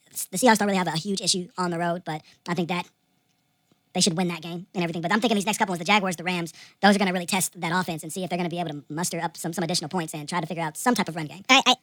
The Seahawks don't really have a huge issue on the road, but I think that, they should win that game and everything, but I'm thinking these next couple ones—the Jaguars, the Rams—those are going to really test that offense and see if they're going to be able to muster up some some additional points and try to figure out some type of run game. I,